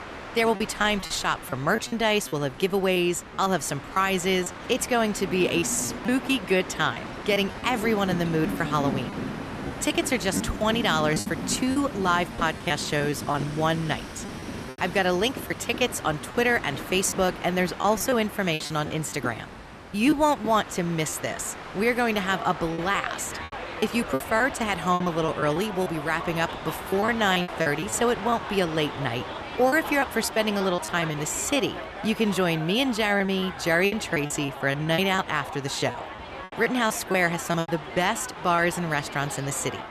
There will be time to shop for merchandise, we'll have giveaways, I'll have some prizes. It's going to be a spooky good time getting everyone in the mood for Halloween. Tickets are just $20 for two live podcast shows on one night. I've got a link for tickets on Twitter and Facebook and there's also information on Instagram. You won't want to miss this. We're going to have a blast. If you prefer to head home a little early, we'll be wrapping up before 9:30 so it won't be a late night. Or if you're up for spending a little time in the city, you can join me and Jeremy, Jerry and Tracy for a night out after the show. Rittenhouse Square has some of the best bars and restaurants in the city,